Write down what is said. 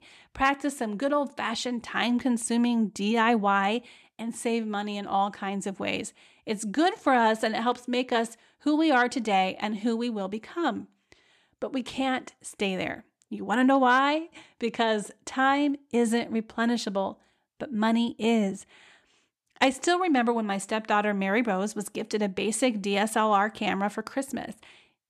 practice some good old fashioned time consuming DIY, and save money in all kinds of ways. It's good for us and it helps make us who we are today and who we will become. But we can't stay there. You wanna know why? Because time isn't replenishable, but money is. I still remember when my stepdaughter, Mary Rose, was gifted a basic DSLR camera for Christmas.